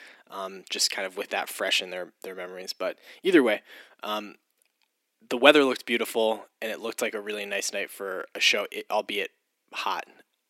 um, just kind of with that fresh in their their memories. but either way, um, the weather looked beautiful and it looked like a really nice night for a show albeit hot